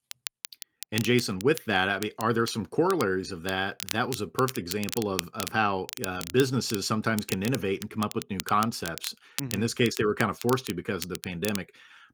And Jason, with that, I mean, are there some corollaries of that? That was a perfect example of of how uh, businesses sometimes can innovate and come up with new concepts. Mm-hmm. In this case, they were kind of forced to because of the pandemic.